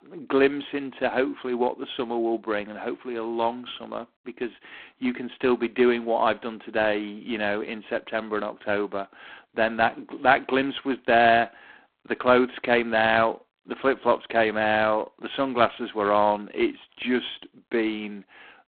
glimpse into hopefully what the summer will bring and hopefully a long summer because you can still be doing what i've done today you know in september and october then that that glimpse was there the clothes came out the flip flops came out the sunglasses were on it's just been